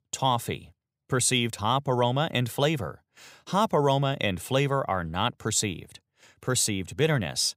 Toffee. Perceived hop aroma and flavor. Hop aroma and flavor are not perceived. Perceived bitterness.